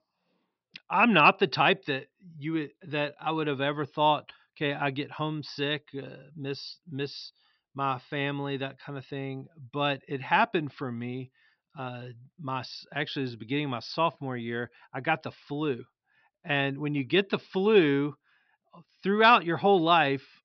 I'm not the type that you that I would have ever thought okay I get homesick uh, miss miss my family that kind of thing but it happened for me uh my actually it was the beginning of my sophomore year I got the flu and when you get the flu throughout your whole life